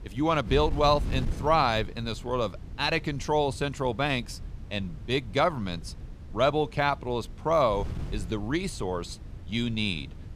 If you want to build wealth and thrive in this world of out of control, central banks and big governments, rebel capitalist pro is the resource you need.